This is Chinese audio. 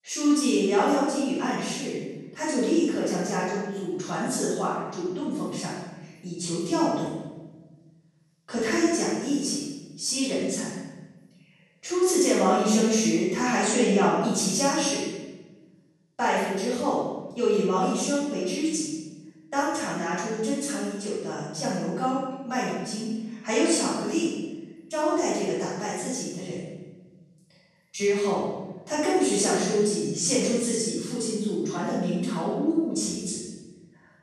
书记寥寥给予暗示，他就立刻将家中祖传字画主动奉上，以求调动。可他也讲义气，惜人才。初次见王一生时，他还炫耀一齐家世。拜服之后，又引王一生为知己，当场拿出珍藏已久的酱油膏、麦乳精，还有巧克力，招待这个打败自己的人。之后，他更是向书记献出自己父亲祖传的明朝乌木棋子